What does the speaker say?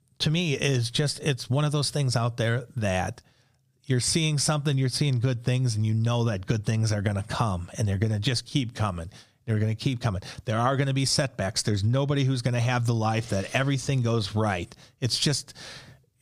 to me is just it's one of those things out there that you're seeing something you're seeing good things and you know that good things are going to come and they're going to just keep coming they're going to keep coming there are going to be setbacks there's nobody who's going to have the life that everything goes right it's just